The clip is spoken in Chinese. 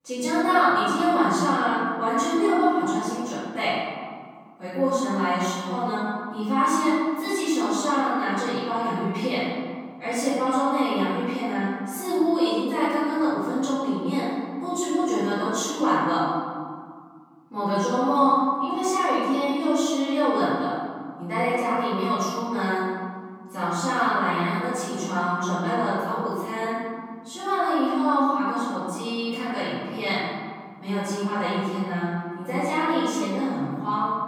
紧张到你今天晚上啊，完全没有办法专心准备。回过神来的时候呢，你发现自己手上拿着一包洋芋片，而且包装内的洋芋片呢、啊，似乎已经在刚刚的五分钟里面不知不觉的都吃完了。某个周末，因为下雨天又湿又冷的，你待在家里没有出门。早上懒洋洋的起床，准备了早午餐，吃完了以后划个手机，看个影片。没有计划的一天啊，你在家里闲得很慌